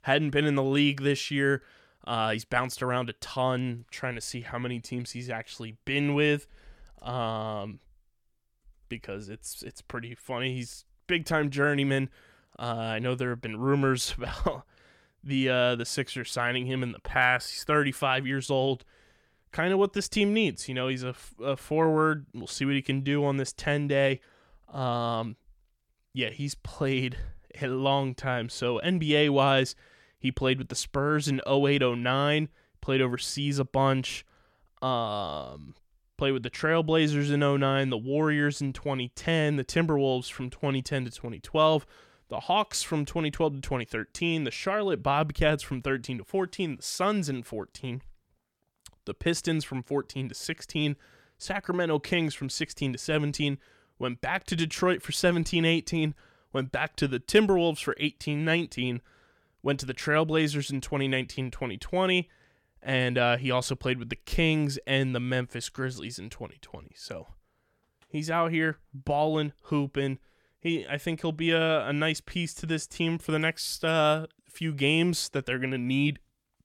Hadn't been in the league this year. Uh, he's bounced around a ton, trying to see how many teams he's actually been with, um, because it's it's pretty funny. He's big-time journeyman. Uh, I know there have been rumors about. the uh, the sixers signing him in the past he's 35 years old kind of what this team needs you know he's a, f- a forward we'll see what he can do on this 10-day Um, yeah he's played a long time so nba-wise he played with the spurs in 08-09 played overseas a bunch Um, played with the trailblazers in 09 the warriors in 2010 the timberwolves from 2010 to 2012 the Hawks from 2012 to 2013. The Charlotte Bobcats from 13 to 14. The Suns in 14. The Pistons from 14 to 16. Sacramento Kings from 16 to 17. Went back to Detroit for 17 18. Went back to the Timberwolves for 18 19. Went to the Trailblazers in 2019 2020. And uh, he also played with the Kings and the Memphis Grizzlies in 2020. So he's out here balling, hooping. I think he'll be a, a nice piece to this team for the next uh, few games that they're going to need